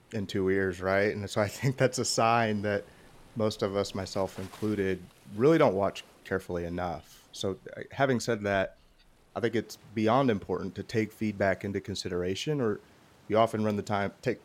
and two ears, right And so I think that's a sign that most of us myself included really don't watch carefully enough. So uh, having said that, I think it's beyond important to take feedback into consideration or you often run the time take